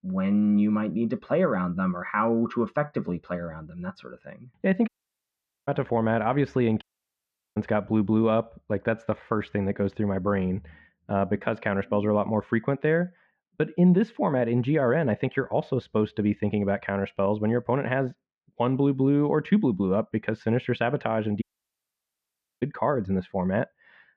when you might need to play around them or how to effectively play around them, that sort of thing? Yeah, I think format to format. Obviously, in cube, opponent's got blue, blue up, like that's the first thing that goes through my brain uh, because counterspells are a lot more frequent there. But in this format, in GRN, I think you're also supposed to be thinking about counterspells when your opponent has... One blue blue or two blue blue up because Sinister Sabotage and Devious good cards in this format.